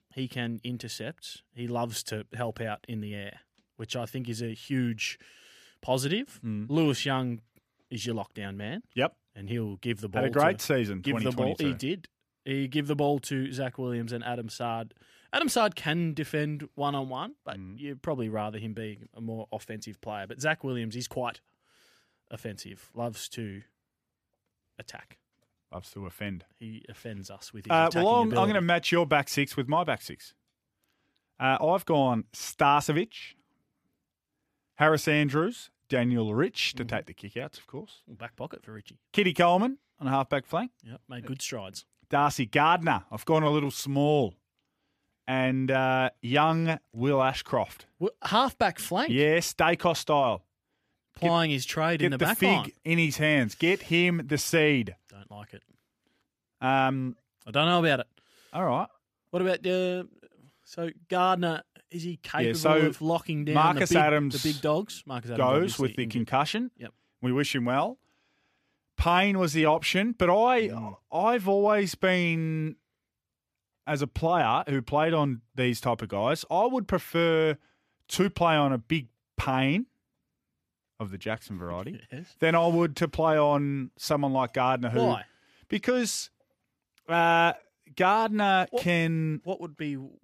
he can intercept he loves to help out in the air, which I think is a huge positive mm. Lewis Young is your lockdown man yep and he'll give the ball Had a Had great to season give the ball. he did he give the ball to Zach Williams and Adam Saad Adam Saad can defend one on one, but mm. you'd probably rather him be a more offensive player but Zach Williams is quite offensive loves to attack. I've still offend. He offends us with his uh, well, I'm, I'm going to match your back six with my back six. Uh I've gone stasovic Harris Andrews, Daniel Rich to mm. take the kickouts, of course. Back pocket for Richie. Kitty Coleman on a half back flank. Yep, made good strides. Darcy Gardner. I've gone a little small and uh young. Will Ashcroft, well, half back flank. Yes, Dacos style. Plying get, his trade get in the, the big in his hands, get him the seed. Don't like it. Um, I don't know about it. All right. What about the, So Gardner is he capable yeah, so of locking down Marcus the, big, Adams the big dogs. Marcus Adams goes with the concussion. Get, yep. We wish him well. Payne was the option, but i I've always been as a player who played on these type of guys. I would prefer to play on a big pain. Of the jackson variety yes. than i would to play on someone like gardner who, Why? because uh, gardner what, can what would be